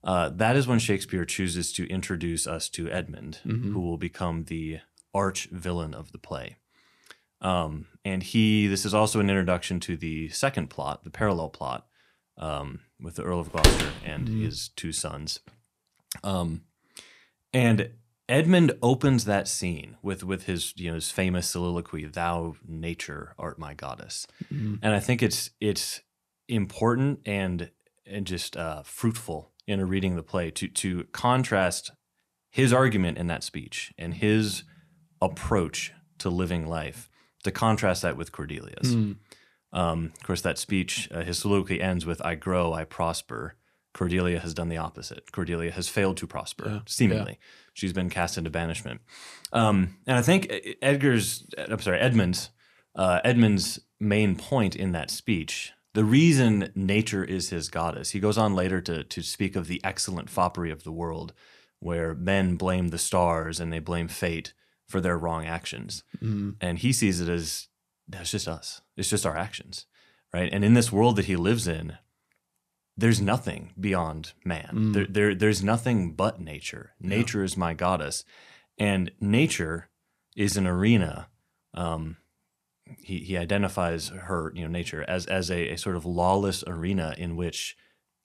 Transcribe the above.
that is when Shakespeare chooses to introduce us to Edmund, mm-hmm. who will become the arch villain of the play. Um, and he, this is also an introduction to the second plot, the parallel plot, um, with the Earl of Gloucester and mm-hmm. his two sons. Um, and Edmund opens that scene with with his you know his famous soliloquy, "Thou nature art my goddess." Mm-hmm. And I think it's it's important and and just uh, fruitful in a reading of the play to to contrast his argument in that speech and his approach to living life. To contrast that with Cordelia's, hmm. um, of course, that speech. Uh, his soliloquy ends with "I grow, I prosper." Cordelia has done the opposite. Cordelia has failed to prosper. Yeah. Seemingly, yeah. she's been cast into banishment. Um, and I think Edgar's, I'm sorry, Edmund's, uh, Edmund's main point in that speech: the reason nature is his goddess. He goes on later to, to speak of the excellent foppery of the world, where men blame the stars and they blame fate for their wrong actions. Mm. And he sees it as, that's just us. It's just our actions. Right. And in this world that he lives in, there's nothing beyond man. Mm. There, there, there's nothing but nature. Nature yeah. is my goddess. And nature is an arena. Um, he, he identifies her, you know, nature as, as a, a sort of lawless arena in which